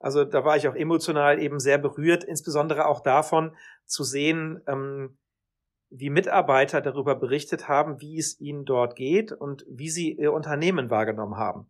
Also da war ich auch emotional eben sehr berührt, insbesondere auch davon zu sehen, wie Mitarbeiter darüber berichtet haben, wie es ihnen dort geht und wie sie ihr Unternehmen wahrgenommen haben.